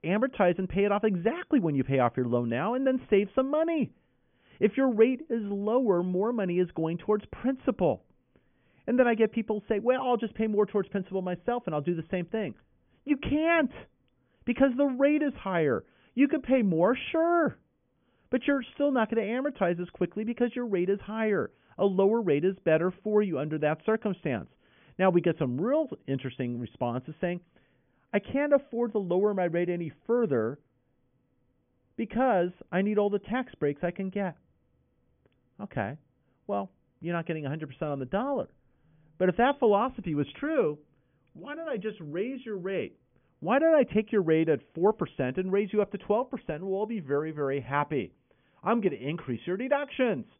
amortize and pay it off exactly when you pay off your loan now and then save some money if your rate is lower more money is going towards principal and then I get people say, well, I'll just pay more towards principal myself and I'll do the same thing. You can't because the rate is higher. You can pay more, sure, but you're still not going to amortize as quickly because your rate is higher. A lower rate is better for you under that circumstance. Now we get some real interesting responses saying, I can't afford to lower my rate any further because I need all the tax breaks I can get. Okay, well, you're not getting 100% on the dollar. But if that philosophy was true, why don't I just raise your rate? Why don't I take your rate at 4% and raise you up to 12%? We'll all be very, very happy. I'm going to increase your deductions.